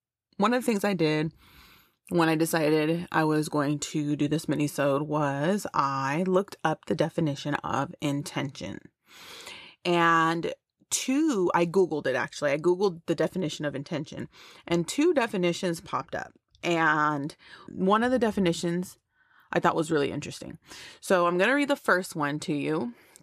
one of the things I did when i decided i was going to do this mini sewed was i looked up the definition of intention and two i googled it actually i googled the definition of intention and two definitions popped up and one of the definitions i thought was really interesting so i'm going to read the first one to you